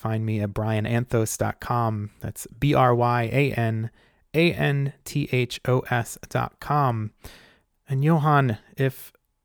me at briananthos.com. That's B R Y A N A N T H O S.com. And, Johan, if